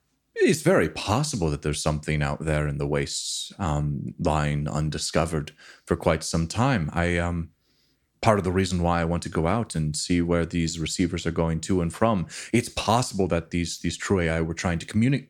it's very possible that there's something out there in the wastes um, lying undiscovered for quite some time i um, part of the reason why i want to go out and see where these receivers are going to and from it's possible that these, these true ai were trying to